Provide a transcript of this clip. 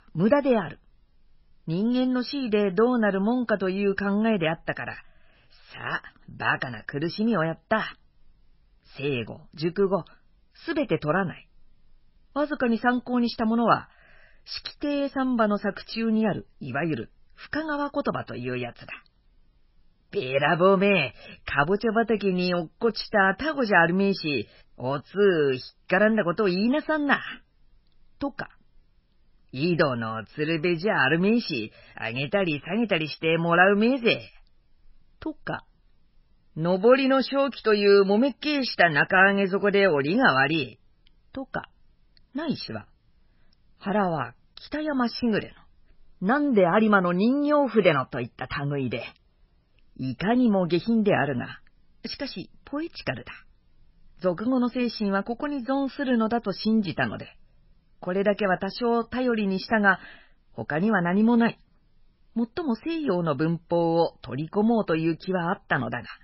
無駄である人間の「し」でどうなるもんかという考えであったからさあバカな苦しみをやった。生語、熟語全て取らない。わずかに参考にしたものは、式典三場の作中にある、いわゆる深川言葉というやつだ。べらぼうめえ、かぼちゃ畑に落っこちたタゴじゃあるめえし、おつうひっからんだことを言いなさんな。とか、井戸の鶴瓶じゃあるめえし、あげたり下げたりしてもらうめえぜ。とか。のぼりの正気というもめっけえした中上げ底でおりが悪い。とか、ないしは、腹は北山しぐれの、なんで有馬の人形筆のといった類で、いかにも下品であるが、しかし、ポエチカルだ。俗語の精神はここに存するのだと信じたので、これだけは多少頼りにしたが、ほかには何もない。もっとも西洋の文法を取り込もうという気はあったのだが。